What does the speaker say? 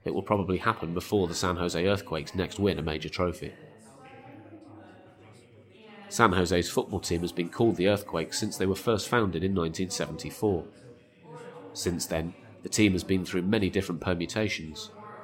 it will probably happen before the san jose earthquakes next win a major trophy. san jose's football team has been called the earthquake since they were first founded in 1974. Since then, the team has been through many different permutations,